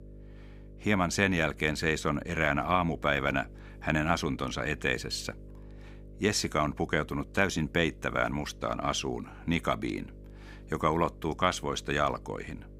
Hieman sen jälkeen seison eräänä aamupäivänä, hänen asuntonsa eteisessä. Jessica on pukeutunut täysin peittävään mustaan asuun, Nikabiin, joka ulottuu kasvoista jalkoihin.